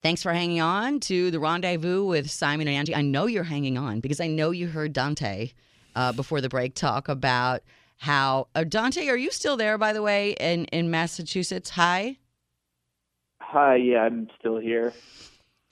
Thanks for hanging on to the rendezvous with Simon and Angie. I know you're hanging on because I know you heard Dante uh, before the break talk about how. Uh, Dante, are you still there, by the way, in, in Massachusetts? Hi. Hi, yeah, I'm still here.